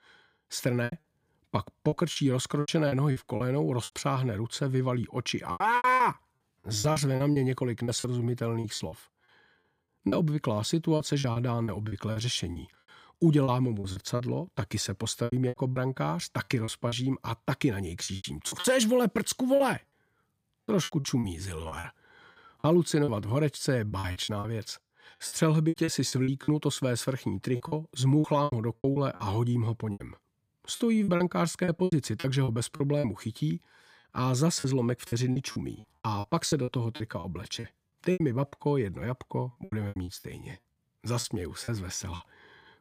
strne, pak pokrčí rozkročené nohy v kolenou, rozpřáhne ruce, vyvalí oči a zařve na mě několik nesrozumitelných slov. Neobvyklá situace žádá neobvyklé řešení. Udělám mu zrcadlo, taky se postavím jako brankář, taky rozpažím a taky na něj křičím. Co chceš, vole, prcku, vole? Trošku čumí Zilvar. Halucinovat v horečce je báječná věc. Střelhbitě si svlíknu to své svrchní triko, zmuchlám ho do koule a hodím ho po něm. Stojí v brankářské pozici, takže ho bez problému chytí a zase zlomek vteřiny čumí. A pak se do toho trika obleče. Tej mi babko, jedno jabko, budeme mít stejně. Zasměju se zvesela.